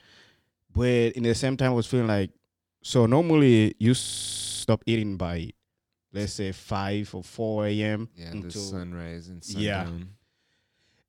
But in the same time, I was feeling like, so normally you stop eating by. Let's say 5 or 4 a.m. Yeah, until the sunrise and sundown. yeah,